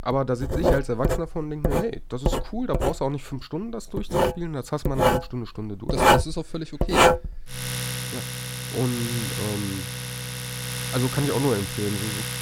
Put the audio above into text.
aber da sitze ich als Erwachsener vor und denke mir, hey, das ist cool, da brauchst du auch nicht fünf Stunden das durchzuspielen, das hast du mal eine halbe Stunde, Stunde durch. Das, das ist auch völlig okay. Ja, und ähm, also, kann ich auch nur empfehlen. So, so,